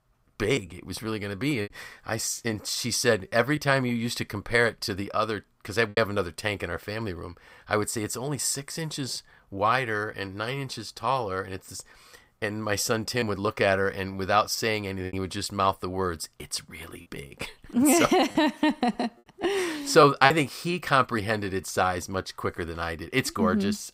big it was really going to be. And I and she said every time you used to compare it to the other, because we have another tank in our family room. I would say it's only six inches wider and nine inches taller, and it's this. And my son Tim would look at her and without saying anything, he would just mouth the words, It's really big. so, so I think he comprehended its size much quicker than I did. It's gorgeous.